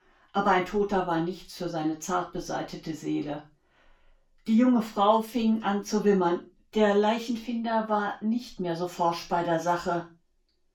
aber ein Toter war nichts für seine zartbeseitete Seele. Die junge Frau fing an zu wimmern, der Leichenfinder war nicht mehr so forsch bei der Sache.